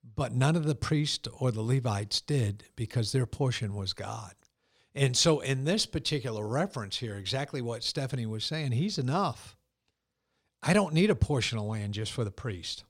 But none of the priests or the Levites did because their portion was God. And so in this particular reference here, exactly what Stephanie was saying, he's enough. I don't need a portion of land just for the priest.